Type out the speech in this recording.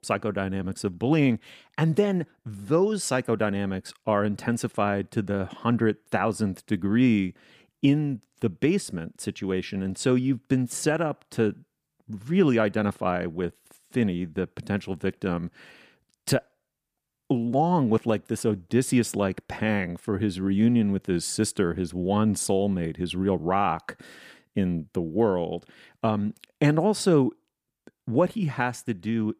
psychodynamics of bullying. And then those psychodynamics are intensified to the hundred thousandth degree in the basement situation. And so you've been set up to really identify with Finney, the potential victim, to along with like this Odysseus-like pang for his reunion with his sister, his one soulmate, his real rock in the world. Um, and also what he has to do